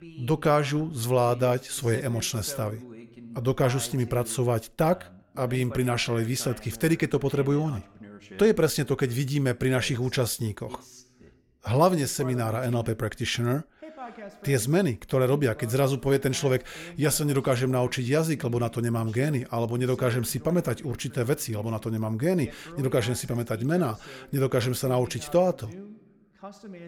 dokážu zvládať svoje emočné stavy a dokážu s nimi pracovať tak, aby im prinášali výsledky vtedy, keď to potrebujú oni. To je presne to, keď vidíme pri našich účastníkoch. Hlavne seminára NLP Practitioner – Tie zmeny, ktoré robia, keď zrazu povie ten človek, ja sa nedokážem naučiť jazyk, lebo na to nemám gény, alebo nedokážem si pamätať určité veci, lebo na to nemám gény, nedokážem si pamätať mená, nedokážem sa naučiť to a to.